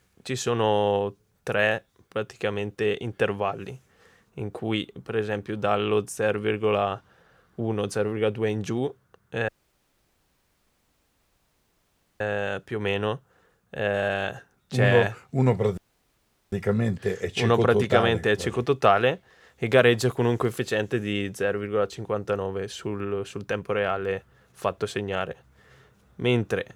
ci sono tre praticamente intervalli in cui per esempio dallo 0, 1, 0,2 in giù, eh, più o meno, eh, cioè, uno, uno praticamente è, cieco, uno praticamente totale è, è cieco totale e gareggia con un coefficiente di 0,59 sul, sul tempo reale fatto segnare. Mentre